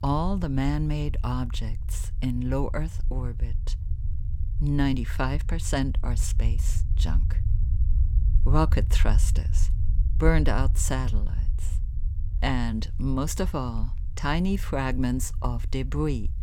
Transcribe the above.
all the man made objects in low Earth orbit, 95% are space junk rocket thrusters, burned out satellites, and most of all, Tiny fragments of debris